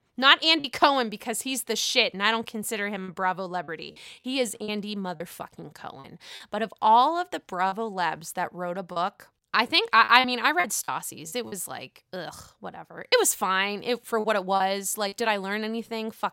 not Andy Cohen because he's the shit and I don't consider him a Bravo lebrity. He is Andy motherfucking Cohen. But of all of the Bravo Lebs that wrote a book, I think, I, I mean, I read Stassi's. It was like, ugh, whatever. It was fine it, for what it was. Like, did I learn anything?